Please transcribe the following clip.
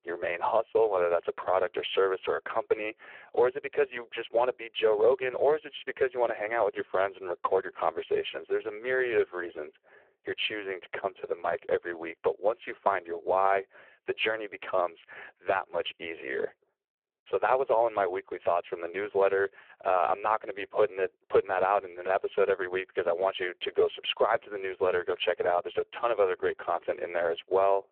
your main hustle, whether that's a product or service or a company? Or is it because you just want to be Joe Rogan? Or is it just because you want to hang out with your friends and record your conversations? There's a myriad of reasons you're choosing to come to the mic every week. But once you find your why, the journey becomes that much easier. So, that was all in my weekly thoughts from the newsletter. Uh, I'm not going to be putting, it, putting that out in an episode every week because I want you to go subscribe to the newsletter. Go check it out. There's a ton of other great content in there as well.